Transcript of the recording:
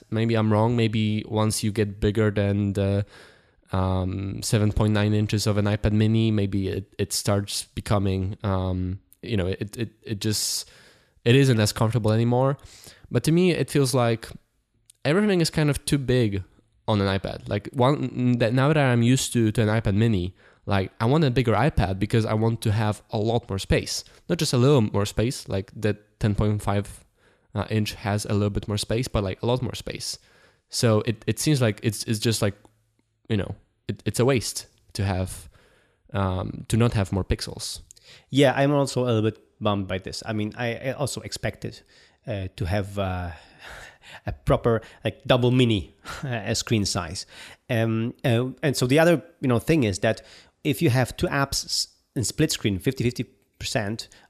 Maybe I'm wrong. Maybe once you get bigger than. The, um 7.9 inches of an ipad mini maybe it, it starts becoming um you know it, it it just it isn't as comfortable anymore but to me it feels like everything is kind of too big on an ipad like one that now that i'm used to to an ipad mini like i want a bigger ipad because i want to have a lot more space not just a little more space like that 10.5 uh, inch has a little bit more space but like a lot more space so it, it seems like it's it's just like you know it, it's a waste to have um to not have more pixels yeah i'm also a little bit bummed by this i mean i also expected uh, to have uh, a proper like double mini uh, screen size um uh, and so the other you know thing is that if you have two apps in split screen